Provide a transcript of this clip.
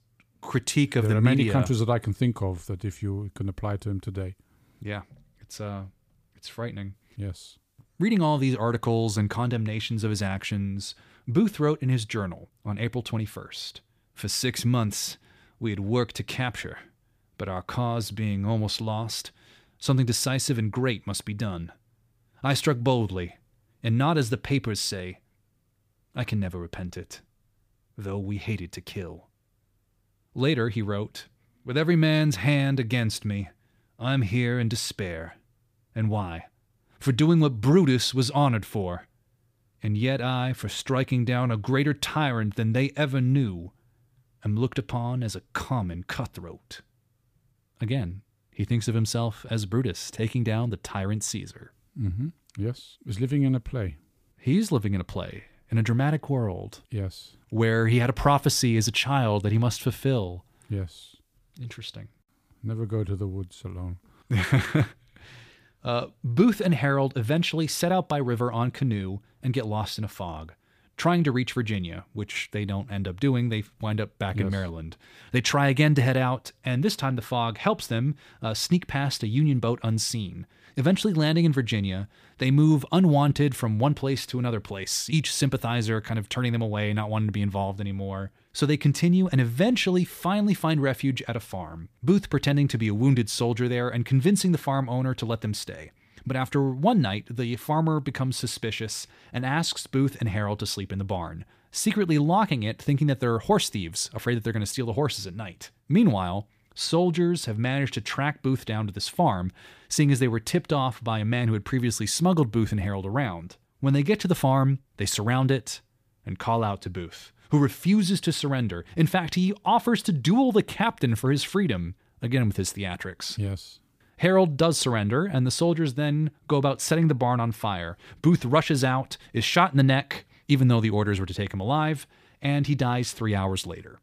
critique of there the are media. many countries that I can think of that if you can apply to them today. Yeah. It's uh it's frightening. Yes. Reading all these articles and condemnations of his actions. Booth wrote in his journal on April 21st, "For 6 months we had worked to capture, but our cause being almost lost, something decisive and great must be done. I struck boldly, and not as the papers say, I can never repent it, though we hated to kill." Later he wrote, "With every man's hand against me, I am here in despair. And why? For doing what Brutus was honored for. And yet I, for striking down a greater tyrant than they ever knew, am looked upon as a common cutthroat. Again, he thinks of himself as Brutus taking down the tyrant Caesar. Mm-hmm. Yes. He's living in a play. He's living in a play, in a dramatic world. Yes. Where he had a prophecy as a child that he must fulfill. Yes. Interesting. Never go to the woods alone. uh, Booth and Harold eventually set out by river on canoe and get lost in a fog. Trying to reach Virginia, which they don't end up doing. They wind up back yes. in Maryland. They try again to head out, and this time the fog helps them uh, sneak past a Union boat unseen. Eventually, landing in Virginia, they move unwanted from one place to another place, each sympathizer kind of turning them away, not wanting to be involved anymore. So they continue and eventually finally find refuge at a farm. Booth pretending to be a wounded soldier there and convincing the farm owner to let them stay. But after one night, the farmer becomes suspicious and asks Booth and Harold to sleep in the barn, secretly locking it, thinking that they're horse thieves, afraid that they're going to steal the horses at night. Meanwhile, soldiers have managed to track Booth down to this farm, seeing as they were tipped off by a man who had previously smuggled Booth and Harold around. When they get to the farm, they surround it and call out to Booth, who refuses to surrender. In fact, he offers to duel the captain for his freedom again with his theatrics. Yes. Harold does surrender, and the soldiers then go about setting the barn on fire. Booth rushes out, is shot in the neck, even though the orders were to take him alive, and he dies three hours later.